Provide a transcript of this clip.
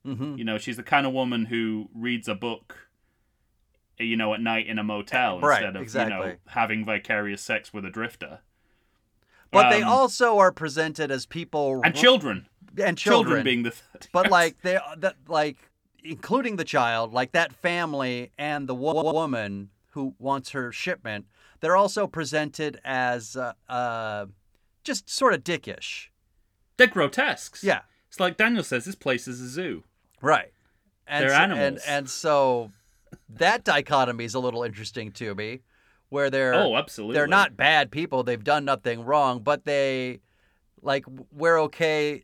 you know she's the kind of woman who reads a book you know at night in a motel right, instead of exactly. you know having vicarious sex with a drifter but um, they also are presented as people and children and children, children being the, th- but like they that like including the child like that family and the woman who wants her shipment they're also presented as uh, uh just sort of dickish, they're Dick grotesques. Yeah, it's like Daniel says, this place is a zoo, right? And they're so, animals, and, and so that dichotomy is a little interesting to me, where they're oh absolutely they're not bad people, they've done nothing wrong, but they. Like we're okay.